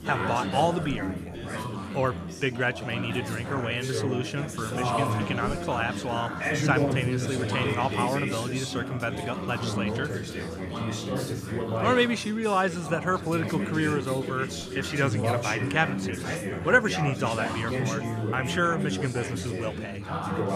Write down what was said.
have bought all the beer. Or Big Gretch may need to drink her way into solution for Michigan's economic collapse while simultaneously retaining all power and ability to circumvent the legislature. Or maybe she realizes that her political career is over if she doesn't get a Biden cabinet seat. Whatever she needs all that beer for, I'm sure Michigan businesses will pay.